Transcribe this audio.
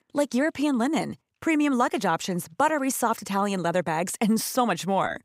like European linen, premium luggage options, buttery soft Italian leather bags, and so much more.